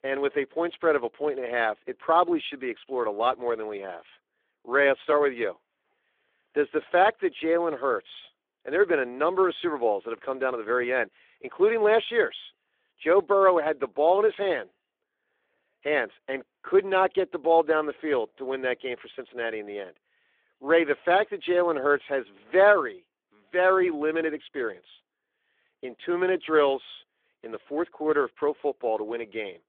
And with a point spread of a point and a half, it probably should be explored a lot more than we have. Ray, I'll start with you. Does the fact that Jalen Hurts and there have been a number of Super Bowls that have come down to the very end, including last year's. Joe Burrow had the ball in his hand, hands, and could not get the ball down the field to win that game for Cincinnati in the end. Ray, the fact that Jalen Hurts has very, very limited experience in two minute drills in the fourth quarter of pro football to win a game.